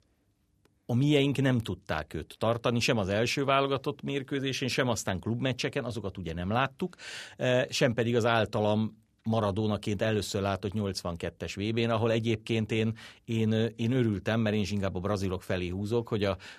a mieink nem tudták őt tartani, sem az első válogatott mérkőzésén, sem aztán klubmecseken, azokat ugye nem láttuk, sem pedig az általam maradónaként először látott 82-es vb n ahol egyébként én örültem, én, én mert én is inkább a brazilok felé húzok, hogy a,